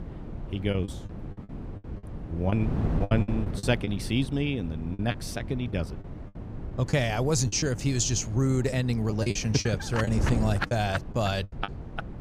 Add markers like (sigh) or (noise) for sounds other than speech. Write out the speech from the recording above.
he goes one one second he sees me and the next second he does it. Okay. I wasn't sure if he was just rude ending relationships or anything (laughs) like that, but